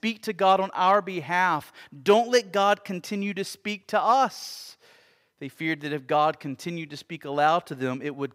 to God on our behalf. Don't let God continue to speak to us. They feared that if God continued to speak aloud to them, it would